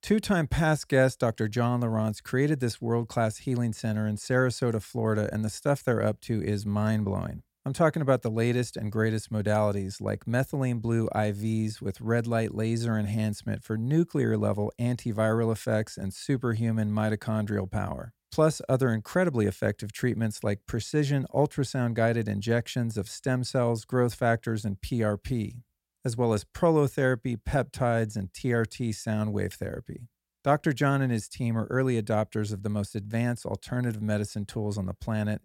Two time past guest Dr. John Laurence created this world class healing center in Sarasota, Florida, and the stuff they're up to is mind blowing. I'm talking about the latest and greatest modalities like methylene blue IVs with red light laser enhancement for nuclear level antiviral effects and superhuman mitochondrial power. Plus, other incredibly effective treatments like precision ultrasound guided injections of stem cells, growth factors, and PRP, as well as prolotherapy, peptides, and TRT sound wave therapy. Dr. John and his team are early adopters of the most advanced alternative medicine tools on the planet